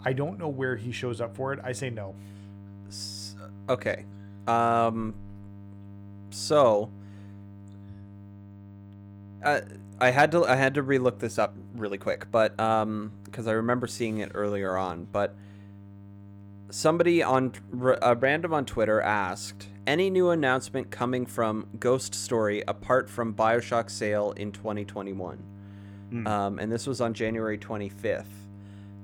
I don't know where he shows up for it. I say no. So, okay. Um so I uh, I had to I had to look this up really quick, but um cuz I remember seeing it earlier on, but Somebody on a random on Twitter asked, "Any new announcement coming from Ghost Story apart from Bioshock sale in 2021?" Mm. Um, and this was on January